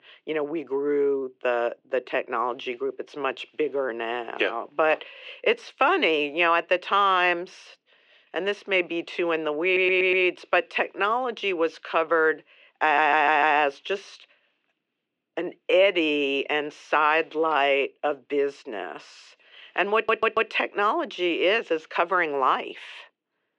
you know we grew the the technology group it's much bigger now yeah. but it's funny you know at the times and this may be too in the weeds but technology was covered as just an eddy and sidelight of business and what technology is, is covering life.